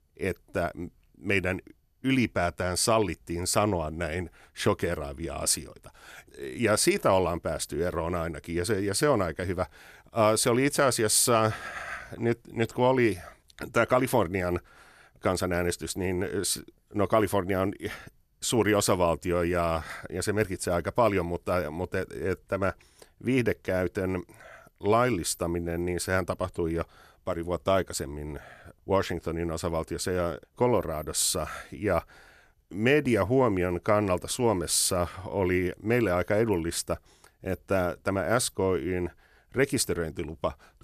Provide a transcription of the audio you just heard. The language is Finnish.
meidän ylipäätään sallittiin sanoa näin shokeraavia asioita, ja siitä ollaan päästy eroon ainakin, ja se, ja se on aika hyvä. Se oli itse asiassa, nyt, nyt kun oli tämä Kalifornian kansanäänestys, niin no Kalifornia on suuri osavaltio, ja, ja se merkitsee aika paljon, mutta, mutta tämä viihdekäytön laillistaminen, niin sehän tapahtui jo pari vuotta aikaisemmin Washingtonin osavaltiossa ja Coloradossa Ja mediahuomion kannalta Suomessa oli meille aika edullista, että tämä SKYn rekisteröintilupa